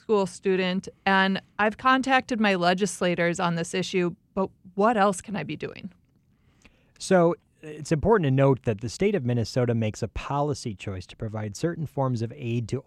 student, and I've contacted my legislators on this issue. But what else can I be doing? So it's important to note that the state of Minnesota makes a policy choice to provide certain forms of aid to